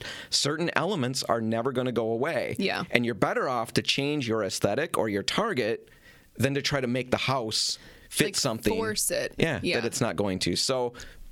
Certain elements are never going to go away. Yeah. And you're better off to change your aesthetic or your target than to try to make the house fit like something force it yeah, yeah that it's not going to so